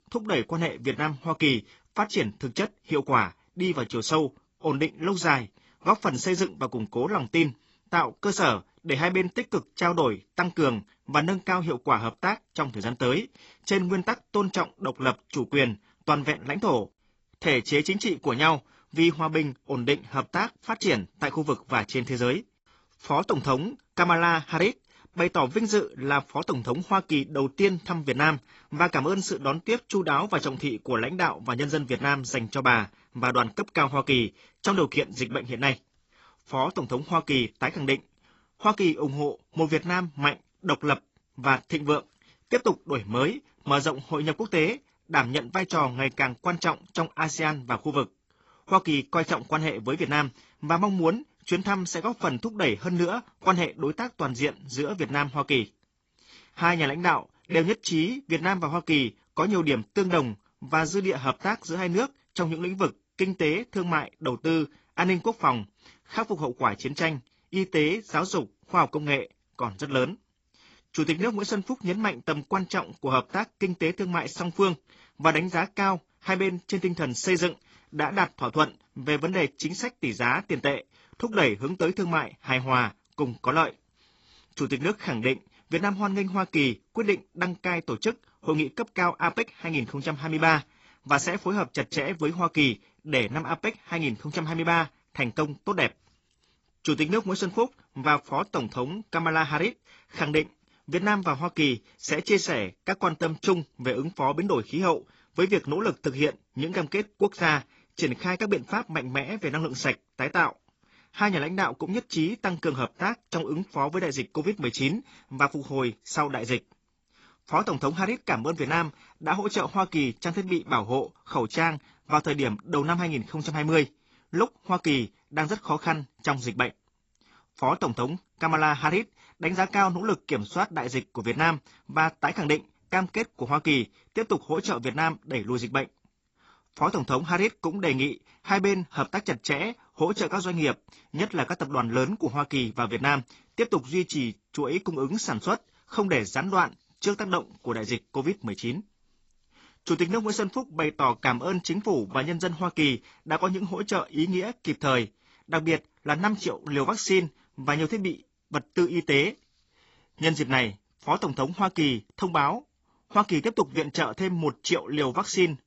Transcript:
thúc đẩy quan hệ Việt Nam Hoa Kỳ phát triển thực chất, hiệu quả, đi vào chiều sâu, ổn định lâu dài, góp phần xây dựng và củng cố lòng tin tạo cơ sở để hai bên tích cực trao đổi, tăng cường và nâng cao hiệu quả hợp tác trong thời gian tới trên nguyên tắc tôn trọng độc lập chủ quyền, toàn vẹn lãnh thổ, thể chế chính trị của nhau vì hòa bình, ổn định, hợp tác phát triển tại khu vực và trên thế giới. Phó tổng thống Kamala Harris bày tỏ vinh dự là phó tổng thống Hoa Kỳ đầu tiên thăm Việt Nam và cảm ơn sự đón tiếp chu đáo và trọng thị của lãnh đạo và nhân dân Việt Nam dành cho bà và đoàn cấp cao Hoa Kỳ trong điều kiện dịch bệnh hiện nay. Phó tổng thống Hoa Kỳ tái khẳng định Hoa Kỳ ủng hộ một Việt Nam mạnh, độc lập và thịnh vượng, tiếp tục đổi mới, mở rộng hội nhập quốc tế, đảm nhận vai trò ngày càng quan trọng trong ASEAN và khu vực. Hoa Kỳ coi trọng quan hệ với Việt Nam và mong muốn chuyến thăm sẽ góp phần thúc đẩy hơn nữa quan hệ đối tác toàn diện giữa Việt Nam Hoa Kỳ. Hai nhà lãnh đạo đều nhất trí Việt Nam và Hoa Kỳ có nhiều điểm tương đồng và dư địa hợp tác giữa hai nước trong những lĩnh vực kinh tế, thương mại, đầu tư, an ninh quốc phòng khắc phục hậu quả chiến tranh, y tế, giáo dục, khoa học công nghệ còn rất lớn. Chủ tịch nước Nguyễn Xuân Phúc nhấn mạnh tầm quan trọng của hợp tác kinh tế thương mại song phương và đánh giá cao hai bên trên tinh thần xây dựng đã đạt thỏa thuận về vấn đề chính sách tỷ giá tiền tệ, thúc đẩy hướng tới thương mại hài hòa cùng có lợi. Chủ tịch nước khẳng định Việt Nam hoan nghênh Hoa Kỳ quyết định đăng cai tổ chức hội nghị cấp cao APEC 2023 và sẽ phối hợp chặt chẽ với Hoa Kỳ để năm APEC 2023 thành công tốt đẹp. Chủ tịch nước Nguyễn Xuân Phúc và Phó Tổng thống Kamala Harris khẳng định Việt Nam và Hoa Kỳ sẽ chia sẻ các quan tâm chung về ứng phó biến đổi khí hậu với việc nỗ lực thực hiện những cam kết quốc gia, triển khai các biện pháp mạnh mẽ về năng lượng sạch, tái tạo. Hai nhà lãnh đạo cũng nhất trí tăng cường hợp tác trong ứng phó với đại dịch COVID-19 và phục hồi sau đại dịch. Phó Tổng thống Harris cảm ơn Việt Nam đã hỗ trợ Hoa Kỳ trang thiết bị bảo hộ, khẩu trang vào thời điểm đầu năm 2020. Lúc Hoa Kỳ đang rất khó khăn trong dịch bệnh, Phó Tổng thống Kamala Harris đánh giá cao nỗ lực kiểm soát đại dịch của Việt Nam và tái khẳng định cam kết của Hoa Kỳ tiếp tục hỗ trợ Việt Nam đẩy lùi dịch bệnh. Phó Tổng thống Harris cũng đề nghị hai bên hợp tác chặt chẽ, hỗ trợ các doanh nghiệp, nhất là các tập đoàn lớn của Hoa Kỳ và Việt Nam tiếp tục duy trì chuỗi cung ứng sản xuất không để gián đoạn trước tác động của đại dịch Covid-19. Chủ tịch nước Nguyễn Xuân Phúc bày tỏ cảm ơn chính phủ và nhân dân Hoa Kỳ đã có những hỗ trợ ý nghĩa kịp thời, đặc biệt là 5 triệu liều vaccine và nhiều thiết bị vật tư y tế. Nhân dịp này, Phó Tổng thống Hoa Kỳ thông báo Hoa Kỳ tiếp tục viện trợ thêm 1 triệu liều vaccine